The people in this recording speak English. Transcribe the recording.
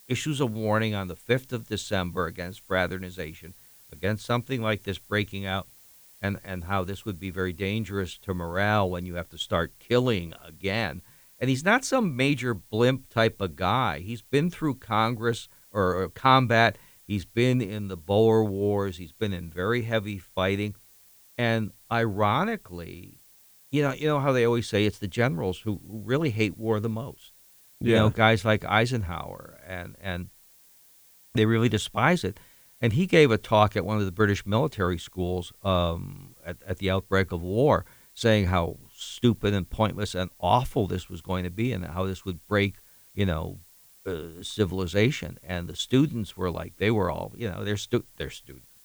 Issues a warning on the 5th of December against fraternization, against something like this breaking out, and, and how this would be very dangerous to morale when you have to start killing again. And he's not some major blimp type of guy. He's been through Congress or, or combat, he's been in the Boer Wars, he's been in very heavy fighting. And ironically, you know, you know how they always say it's the generals who, who really hate war the most you know yeah. guys like eisenhower and and they really despise it and he gave a talk at one of the british military schools um at, at the outbreak of war saying how stupid and pointless and awful this was going to be and how this would break you know uh, civilization and the students were like they were all you know they're their stu- they're